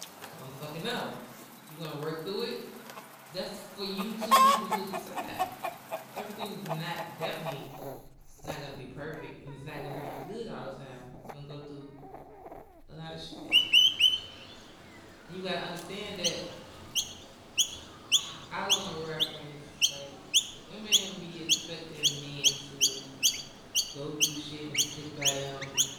i don't fucking know you gonna work through it that's for you two people to decide everything's not definitely not gonna be perfect and it's not gonna be good all the time you're gonna go through a lot of shit and you gotta understand that. I want to reference like women be expecting men to go through shit and stick by them.